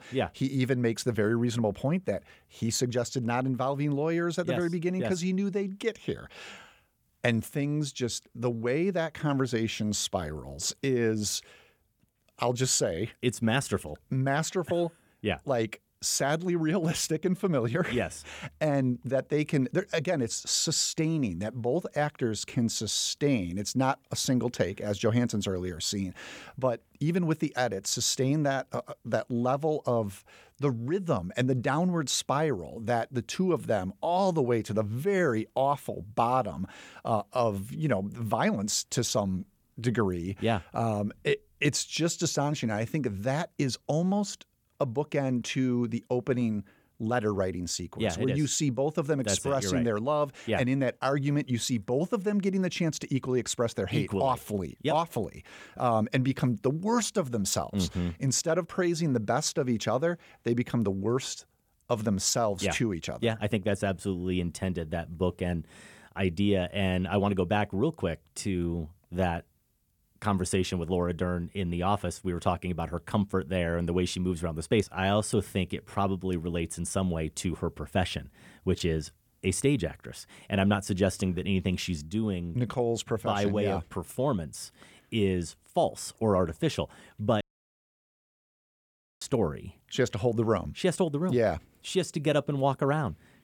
Yeah. He even makes the very reasonable point that he suggested not involving lawyers at the yes. very beginning because yes. he knew they'd get here. And things just, the way that conversation spirals is, I'll just say it's masterful. Masterful. yeah. Like, Sadly, realistic and familiar. Yes, and that they can. Again, it's sustaining that both actors can sustain. It's not a single take, as Johansson's earlier scene, but even with the edits, sustain that uh, that level of the rhythm and the downward spiral that the two of them all the way to the very awful bottom uh, of you know violence to some degree. Yeah, um, it, it's just astonishing. I think that is almost. A bookend to the opening letter-writing sequence, yeah, where you see both of them expressing right. their love, yeah. and in that argument, you see both of them getting the chance to equally express their hate, equally. awfully, yep. awfully, um, and become the worst of themselves. Mm-hmm. Instead of praising the best of each other, they become the worst of themselves yeah. to each other. Yeah, I think that's absolutely intended that bookend idea. And I want to go back real quick to that. Conversation with Laura Dern in the office. We were talking about her comfort there and the way she moves around the space. I also think it probably relates in some way to her profession, which is a stage actress. And I'm not suggesting that anything she's doing Nicole's profession, by way yeah. of performance is false or artificial. But story, she has to hold the room. She has to hold the room. Yeah. She has to get up and walk around